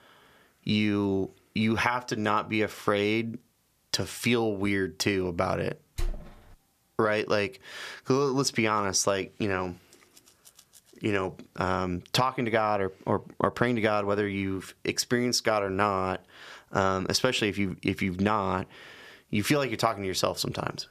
you. You have to not be afraid to feel weird too about it, right? Like, let's be honest. Like, you know, you know, um, talking to God or, or or praying to God, whether you've experienced God or not, um, especially if you if you've not, you feel like you're talking to yourself sometimes,